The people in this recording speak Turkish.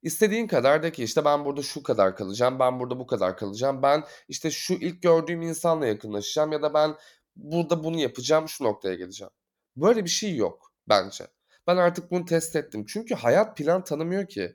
İstediğin kadar de ki işte ben burada şu kadar kalacağım. Ben burada bu kadar kalacağım. Ben işte şu ilk gördüğüm insanla yakınlaşacağım. Ya da ben burada bunu yapacağım. Şu noktaya geleceğim. Böyle bir şey yok bence. Ben artık bunu test ettim. Çünkü hayat plan tanımıyor ki.